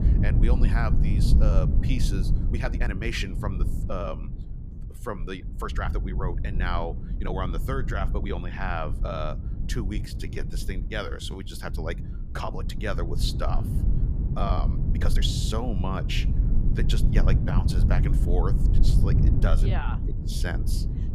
and we only have these uh pieces we have the animation from the um from the first draft that we wrote and now you know we're on the third draft but we only have uh 2 weeks to get this thing together so we just have to like cobble it together with stuff um because there's so much that just yeah like bounces back and forth it's just like it doesn't yeah. make sense